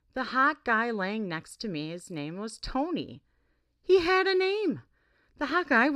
The hot guy laying next to me, his name was Tony. He had a name. The hot guy